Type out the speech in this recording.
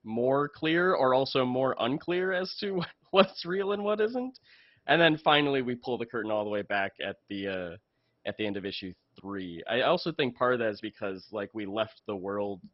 more clear or also more unclear as to what's real and what isn't. And then finally, we pull the curtain all the way back at the uh. At the end of issue three, I also think part of that is because like we left the world